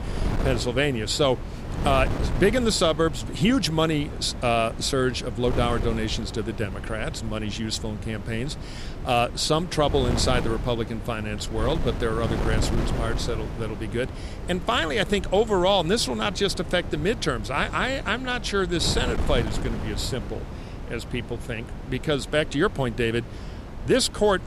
Pennsylvania. So uh, big in the suburbs, huge money uh, surge of low-dollar donations to the Democrats. Money's useful in campaigns. Uh, some trouble inside the Republican finance world, but there are other grassroots parts that'll that'll be good. And finally, I think overall, and this will not just affect the midterms. I, I, I'm not sure this Senate fight is going to be as simple as people think because back to your point, David. This court